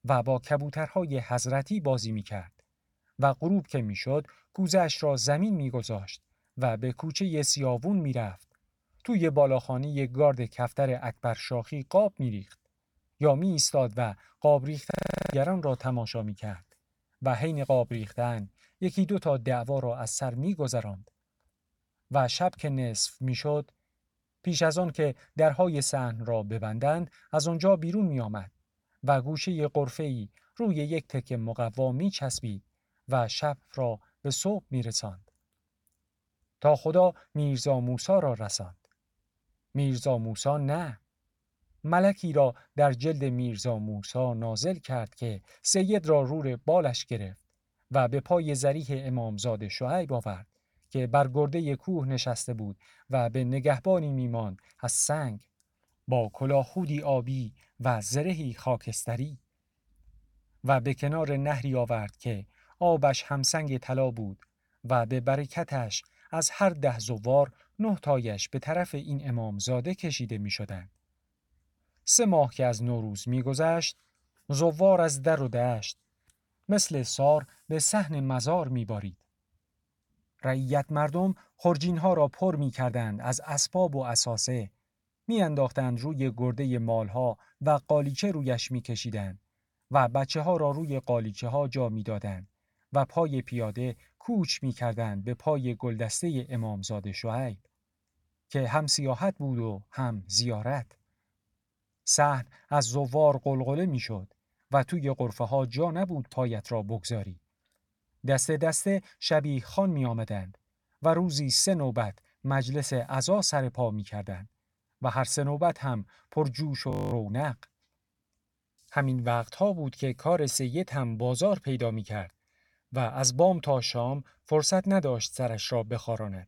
و با کبوترهای حضرتی بازی می کرد و غروب که می شد گوزش را زمین می گذاشت و به کوچه سیاوون می رفت توی بالاخانه یک گارد کفتر اکبر شاخی قاب می ریخت یا می ایستاد و قاب ریختن دیگران را تماشا می کرد و حین قاب ریختن یکی دو تا دعوا را از سر می گذراند و شب که نصف می شد پیش از آن که درهای صحن را ببندند از آنجا بیرون می آمد و گوشه یه ای روی یک تکه مقوا چسبید و شب را به صبح می رساند. تا خدا میرزا موسا را رساند. میرزا موسا نه. ملکی را در جلد میرزا موسا نازل کرد که سید را رور بالش گرفت و به پای زریح امامزاده شعی آورد که بر گرده کوه نشسته بود و به نگهبانی میمان از سنگ با کلاهودی آبی و زرهی خاکستری و به کنار نهری آورد که آبش همسنگ طلا بود و به برکتش از هر ده زوار نه تایش به طرف این امامزاده زاده کشیده می شدن. سه ماه که از نوروز می گذشت، زوار از در و دشت، مثل سار به سحن مزار می بارید. رعیت مردم خرجینها را پر می کردن از اسباب و اساسه، می روی گرده مالها و قالیچه رویش می کشیدن و بچه ها را روی قالیچه ها جا می دادن و پای پیاده کوچ می کردن به پای گلدسته امامزاده شعیب. که هم سیاحت بود و هم زیارت. سحن از زوار قلقله میشد و توی قرفه ها جا نبود پایت را بگذاری. دسته دسته شبیه خان می آمدند و روزی سه نوبت مجلس ازا سر پا می کردن و هر سه نوبت هم پر جوش و رونق. همین وقت ها بود که کار سید هم بازار پیدا میکرد و از بام تا شام فرصت نداشت سرش را